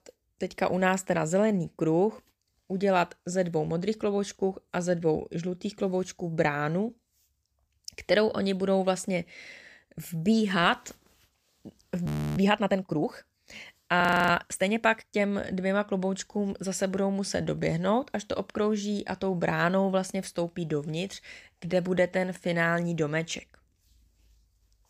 teďka u nás ten zelený kruh udělat ze dvou modrých kloboučků a ze dvou žlutých kloboučků bránu, kterou oni budou vlastně vbíhat, vbíhat na ten kruh. A stejně pak těm dvěma kloboučkům zase budou muset doběhnout, až to obkrouží a tou bránou vlastně vstoupí dovnitř, kde bude ten finální domeček.